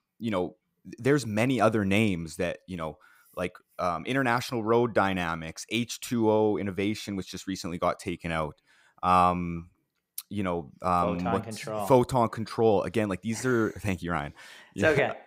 you know there's many other names that you know, like, um, international road dynamics, H2O innovation, which just recently got taken out, um, you know, um, control. photon control again, like these are, thank you, Ryan. Yeah. It's okay.